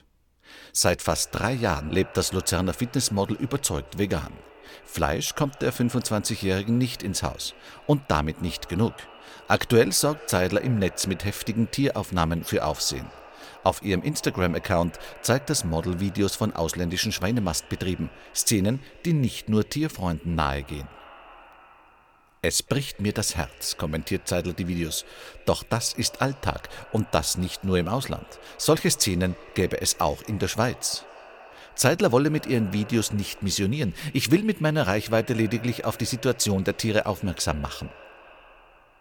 Seit fast drei Jahren lebt das Luzerner Fitnessmodel überzeugt vegan. Fleisch kommt der 25-Jährigen nicht ins Haus. Und damit nicht genug. Aktuell sorgt Seidler im Netz mit heftigen Tieraufnahmen für Aufsehen. Auf ihrem Instagram-Account zeigt das Model Videos von ausländischen Schweinemastbetrieben. Szenen, die nicht nur Tierfreunden nahegehen. Es bricht mir das Herz, kommentiert Zeidler die Videos. Doch das ist Alltag, und das nicht nur im Ausland. Solche Szenen gäbe es auch in der Schweiz. Zeidler wolle mit ihren Videos nicht missionieren. Ich will mit meiner Reichweite lediglich auf die Situation der Tiere aufmerksam machen.